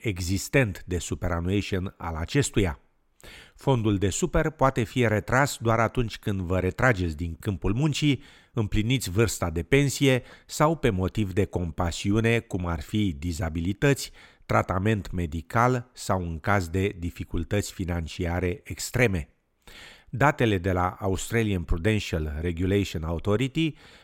existent de superannuation al acestuia. Fondul de super poate fi retras doar atunci când vă retrageți din câmpul muncii, împliniți vârsta de pensie sau pe motiv de compasiune, cum ar fi dizabilități. Tratament medical sau un caz de dificultăți financiare extreme. Datele de la Australian Prudential Regulation Authority